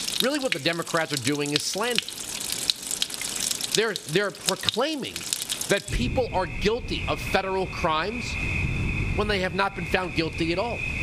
really what the Democrats are doing is slander. They're, they're proclaiming that people are guilty of federal crimes when they have not been found guilty at all